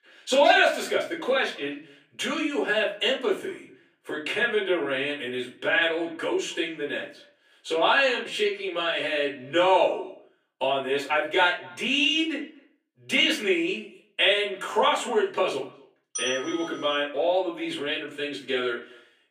so let us discuss the question do you have empathy for Kevin Durant in his battle ghosting the Nets so, I am shaking my head no on this. I've got Deed, Disney, and Crossword Puzzle. And we will combine all of these random things together.